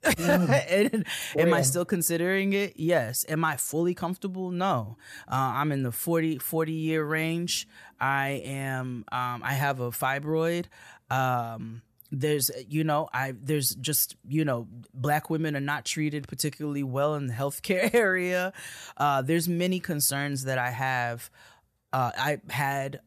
and, am I still considering it? Yes. Am I fully comfortable? No. Uh I'm in the 40, 40 year range. I am um I have a fibroid. Um there's you know I there's just you know black women are not treated particularly well in the healthcare area. Uh there's many concerns that I have. Uh, I had,